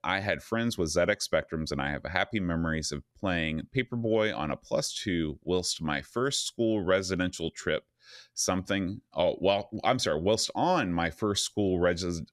I had friends with ZX Spectrums, and I have happy memories of playing Paperboy on a Plus Two whilst my first school residential trip." Something oh well I'm sorry whilst on my first school res-